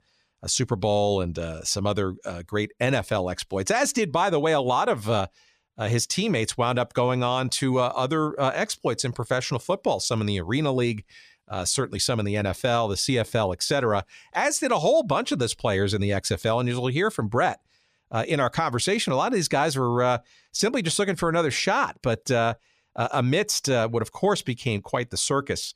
a Super Bowl and uh, some other uh, great NFL exploits. As did, by the way, a lot of uh, uh, his teammates. Wound up going on to uh, other uh, exploits in professional football. Some in the Arena League. Uh, certainly some in the nfl, the cfl, et cetera, as did a whole bunch of those players in the xfl, and you'll hear from brett uh, in our conversation. a lot of these guys were uh, simply just looking for another shot, but uh, amidst uh, what of course became quite the circus